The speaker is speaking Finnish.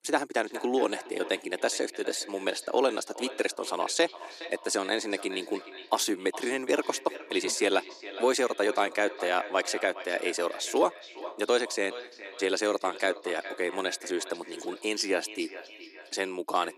Sitähän pitää nyt niin luonnehtia jotenkin. Ja tässä yhteydessä mun mielestä olennaista Twitteristä on sanoa se, että se on ensinnäkin niin kuin asymmetrinen verkosto. Eli siis siellä voi seurata jotain käyttäjää, vaikka se käyttäjä ei seuraa sua. Ja toisekseen siellä seurataan käyttäjää, okei, monesta syystä, mutta niin kuin ensisijaisesti sen mukaan,